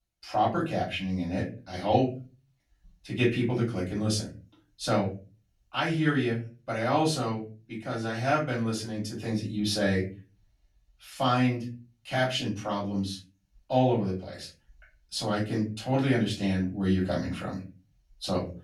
proper captioning in it i hope to get people to click and listen so I hear you, but I also because I have been listening to things that you say, find caption problems all over the place. So I can totally understand where you're coming from. So